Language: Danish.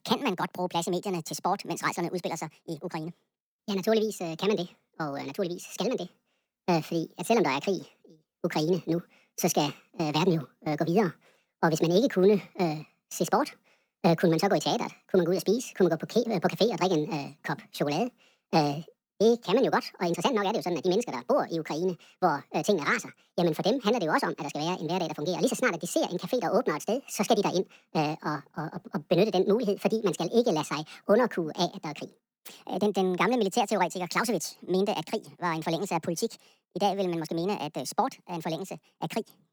kan man godt bruge plads i medierne til sport, mens rejslerne udspiller sig i Ukraine? Ja, naturligvis kan man det, og naturligvis skal man det. Fordi at selvom der er krig i Ukraine nu, så skal verden jo gå videre. Og hvis man ikke kunne øh, se sport, øh, kunne man så gå i teateret, kunne man gå ud og spise, kunne man gå på, ke- øh, på café og drikke en øh, kop chokolade? Øh, det kan man jo godt. Og interessant nok er det jo sådan at de mennesker der bor i Ukraine, hvor øh, tingene raser, jamen for dem handler det jo også om, at der skal være en hverdag der fungerer. Og lige så snart at de ser en café der åbner et sted, så skal de der ind øh, og og benytte den mulighed, fordi man skal ikke lade sig underkuge af, at der er krig. Den, den gamle militærteoretiker Clausewitz mente, at krig var en forlængelse af politik. I dag vil man måske mene, at sport er en forlængelse af krig.